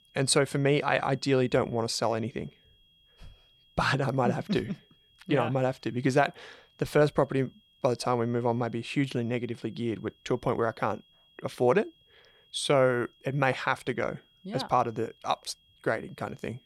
and so for me, I ideally don't want to sell anything, but I might have to, you yeah. know, I might have to because that the first property by the time we move on may be hugely negatively geared with, to a point where I can't afford it, so it may have to go yeah. as part of the ups. Grading kind of thing.